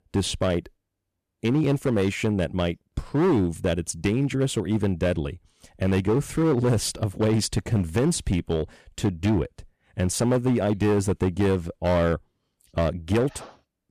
despite. Any information that might prove that it's dangerous or even deadly. And they go through a list of ways to convince people to do it. And some of the ideas that they give are uh, guilt